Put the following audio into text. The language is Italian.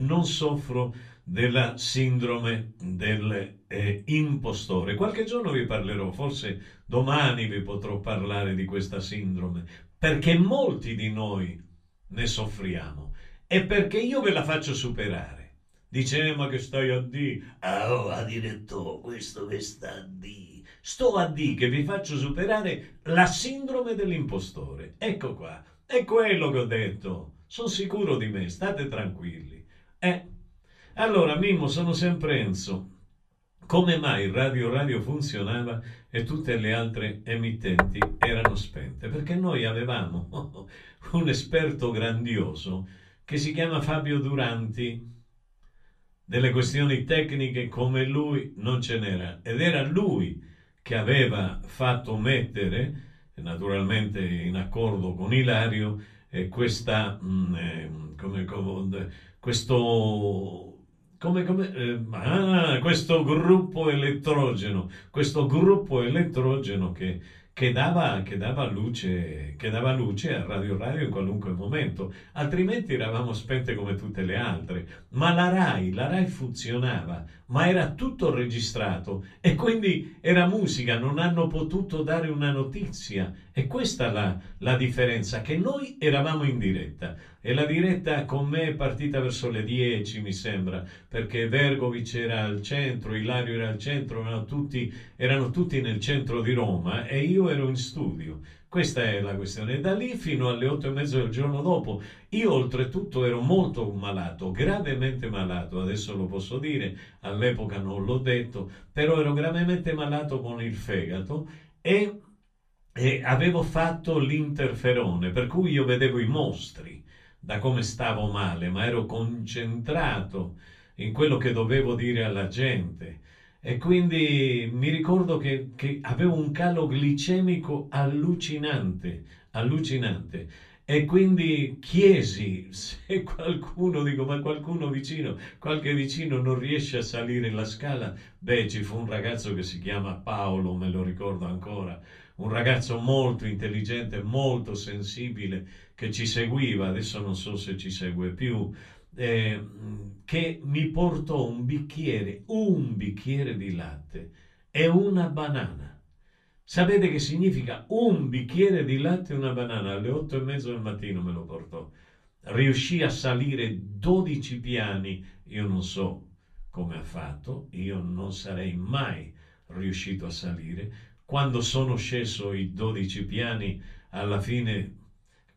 non soffro della sindrome dell'impostore, qualche giorno vi parlerò, forse domani vi potrò parlare di questa sindrome, perché molti di noi ne soffriamo e perché io ve la faccio superare. Dice, ma stai a D? Di. Oh, ah, direttore, questo che sta a D? Sto a D che vi faccio superare la sindrome dell'impostore. Ecco qua, è quello che ho detto. Sono sicuro di me, state tranquilli. Eh. Allora, Mimmo, sono sempre Enzo. Come mai il Radio Radio funzionava e tutte le altre emittenti erano spente? Perché noi avevamo un esperto grandioso che si chiama Fabio Duranti delle questioni tecniche come lui non ce n'era ed era lui che aveva fatto mettere, naturalmente in accordo con Ilario, questa, come, questo, come, come, ah, questo gruppo elettrogeno, questo gruppo elettrogeno che che dava, che dava luce che dava luce a Radio Radio in qualunque momento, altrimenti eravamo spente come tutte le altre. Ma la RAI, la RAI funzionava, ma era tutto registrato e quindi era musica, non hanno potuto dare una notizia. E questa è la, la differenza, che noi eravamo in diretta. E la diretta con me è partita verso le 10, mi sembra, perché Vergovic era al centro, Ilario era al centro, erano tutti, erano tutti nel centro di Roma e io... Ero in studio, questa è la questione. Da lì fino alle otto e mezzo del giorno dopo, io oltretutto ero molto malato, gravemente malato. Adesso lo posso dire, all'epoca non l'ho detto, però ero gravemente malato con il fegato e, e avevo fatto l'interferone. Per cui io vedevo i mostri da come stavo male, ma ero concentrato in quello che dovevo dire alla gente. E quindi mi ricordo che, che avevo un calo glicemico allucinante, allucinante. E quindi chiesi se qualcuno, dico ma qualcuno vicino, qualche vicino non riesce a salire la scala. Beh ci fu un ragazzo che si chiama Paolo, me lo ricordo ancora, un ragazzo molto intelligente, molto sensibile, che ci seguiva, adesso non so se ci segue più. Eh, che mi portò un bicchiere, un bicchiere di latte e una banana. Sapete che significa un bicchiere di latte e una banana? Alle otto e mezzo del mattino me lo portò. Riuscì a salire dodici piani. Io non so come ha fatto, io non sarei mai riuscito a salire. Quando sono sceso i dodici piani, alla fine